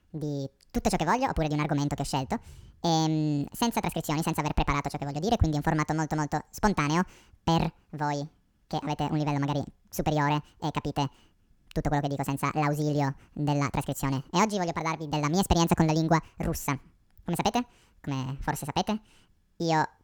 di tutto ciò che voglio oppure di un argomento che ho scelto, e, mh, senza trascrizioni, senza aver preparato ciò che voglio dire, quindi un formato molto molto spontaneo per voi che avete un livello magari superiore e capite tutto quello che dico senza l'ausilio della trascrizione e oggi voglio parlarvi della mia esperienza con la lingua russa come sapete come forse sapete io